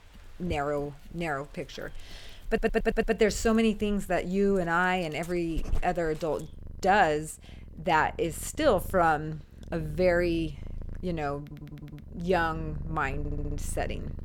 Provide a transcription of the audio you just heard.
narrow narrow picture but there's so many things that you and I and every other adult does that is still from a very you know young mind setting